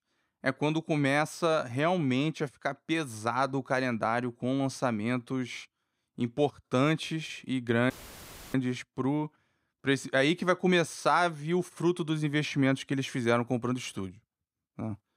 É quando começa realmente a ficar pesado o calendário com lançamentos importantes e grandes. Pro, pro esse, aí que vai começar a vir o fruto dos investimentos que eles fizeram comprando estúdio. É